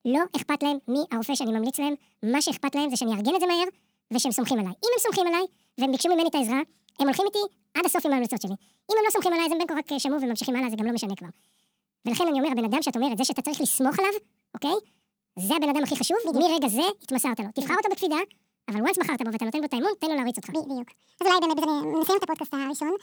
לא אכפת להם מי הרופא שאני ממליץ להם, מה שאכפת להם זה שאני אארגן את זה מהר, ושהם סומכים עליי. אם הם סומכים עליי, והם ביקשו ממני את העזרה, הם הולכים איתי עד הסוף עם ההמלצות שלי. אם הם לא סומכים עליי, אז הם בין כה רק שמעו וממשיכים הלאה, זה גם לא משנה כבר. ולכן אני אומר, הבן אדם שאת אומרת, זה שאתה צריך לסמוך עליו, אוקיי? זה הבן אדם הכי חשוב. בדיוק. מרגע זה התמסרת לו. בדיוק. תבחר אותו בקפידה, אבל once בחרת בו ואתה נותן בו את האמון, תן לו להריץ אותך. בדיוק. אז אולי באמת בזה נסיים את הפודקאסט הראשון,